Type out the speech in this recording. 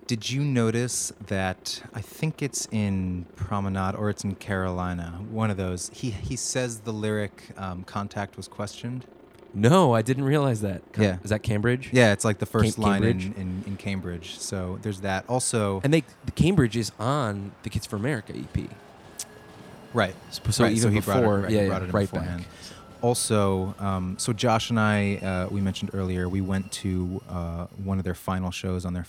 Did you notice that? I think it's in Promenade or it's in Carolina. One of those. He he says the lyric um "Contact" was questioned. No, I didn't realize that. Com- yeah, is that Cambridge? Yeah, it's like the first Cam- line in, in in Cambridge. So there's that. Also, and they the Cambridge is on the Kids for America EP. Right. So even before, yeah, right beforehand. Back. So also um, so josh and i uh, we mentioned earlier we went to uh, one of their final shows on their